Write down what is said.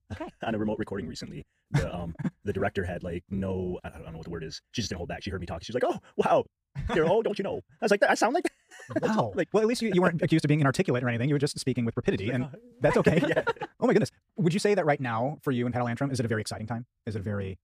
"Okay." On a remote recording recently, the um the director had like no, I, I, don't, I don't know what the word is. She just didn't hold back. She heard me talk. She was like, "Oh, wow, oh, don't you know?" I was like, I sound like that?" Wow, like well, at least you you weren't accused of being inarticulate an or anything. You were just speaking with rapidity like, and. Uh, that's okay. yeah. oh, my goodness. Would you say that right now for you and Paddle Antrim, is it a very exciting time? Is it a very